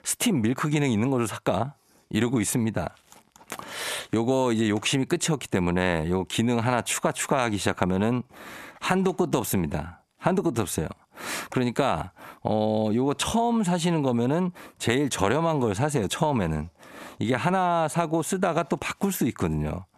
스팀 밀크 기능 있는 걸로 살까? 이러고 있습니다. 요거 이제 욕심이 끝이 없기 때문에 요 기능 하나 추가 추가하기 시작하면은 한도 끝도 없습니다. 한도 끝도 없어요. 그러니까, 어, 요거 처음 사시는 거면은 제일 저렴한 걸 사세요. 처음에는. 이게 하나 사고 쓰다가 또 바꿀 수 있거든요.